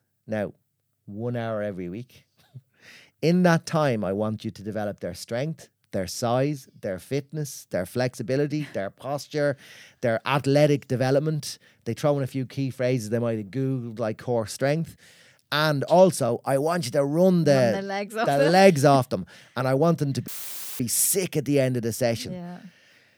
now, one hour every week. in that time, I want you to develop their strength. Their size, their fitness, their flexibility, their posture, their athletic development. They throw in a few key phrases they might have Googled like core strength. And also, I want you to run the, run their legs, off the legs off them. And I want them to be sick at the end of the session.